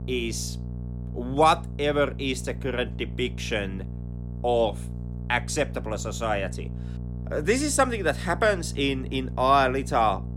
is whatever is the current depiction of acceptable society this is something that happens in in little